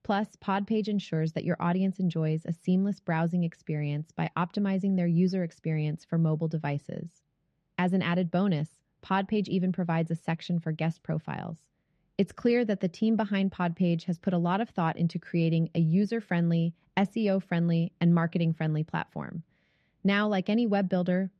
Plus, Podpage ensures that your audience enjoys a seamless browsing experience by optimizing their user experience for mobile devices. As an added bonus, Podpage even provides a section for guest profiles. It's clear that the team behind Podpage has put a lot of thought into creating a user friendly, SEO friendly, and marketing friendly platform. Now, like any web builder,